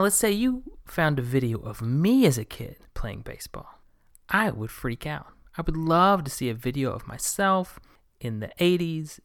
let's say you found a video of me as a kid playing baseball. I would freak out. I would love to see a video of myself. In the 80s